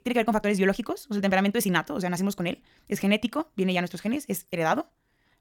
tiene que ver con factores biológicos. O sea, el temperamento es innato, o sea, nacimos con él. Es genético, viene ya a nuestros genes. Es heredado,